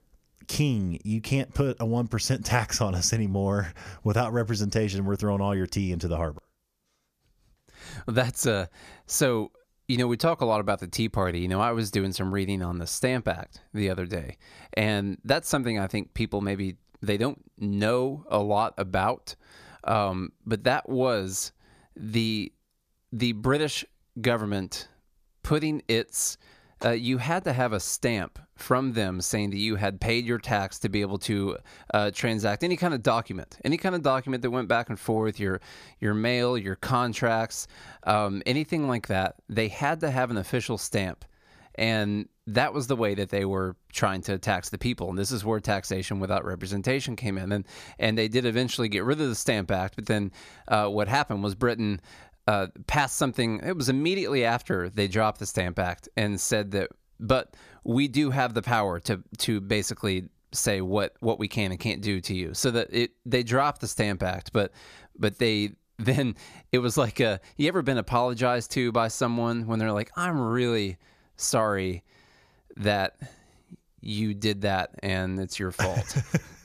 king you can't put a 1% tax on us anymore without representation we're throwing all your tea into the harbor well, that's a uh, so you know we talk a lot about the tea party you know i was doing some reading on the stamp act the other day and that's something i think people maybe they don't know a lot about um, but that was the the british government putting its uh, you had to have a stamp from them saying that you had paid your tax to be able to uh, transact any kind of document, any kind of document that went back and forth, your your mail, your contracts, um, anything like that, they had to have an official stamp, and that was the way that they were trying to tax the people. And this is where taxation without representation came in. and And they did eventually get rid of the Stamp Act, but then uh, what happened was Britain uh, passed something. It was immediately after they dropped the Stamp Act and said that. But we do have the power to, to basically say what, what, we can and can't do to you so that it, they dropped the Stamp Act, but, but they, then it was like a, you ever been apologized to by someone when they're like, I'm really sorry that you did that and it's your fault